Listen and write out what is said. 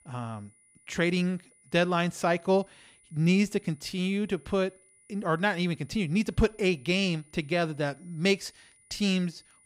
um trading deadline cycle he needs to continue to put in, or not even continue needs to put a game together that makes teams